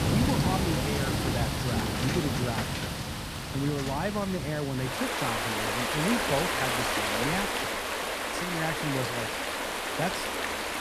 we were on the air for that draft, we did a draft show, and we were live on the air when they took Jonathan Abram, and we both had the same reaction. Same reaction was like, That's